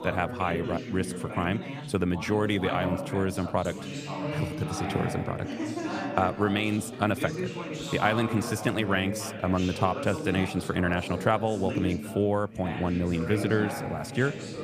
that have high r- risk for crime so the majority of the island's tourism product i love that they say tourism product uh, remains unaffected the island consistently ranks among the top destinations for international travel, welcoming 4.1 million visitors last year,